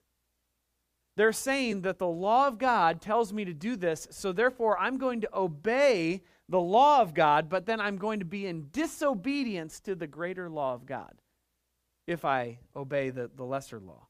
they're saying that the law of god tells me to do this so therefore i'm going to obey the law of god but then i'm going to be in disobedience to the greater law of god if i obey the, the lesser law